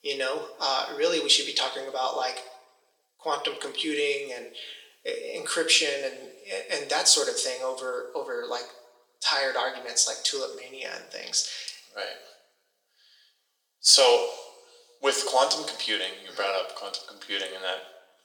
you know. Uh, really, we should be talking about like quantum computing and encryption and and that sort of thing over over like tired arguments like tulip mania and things. Right. So. With quantum computing, you mm-hmm. brought up quantum computing, and that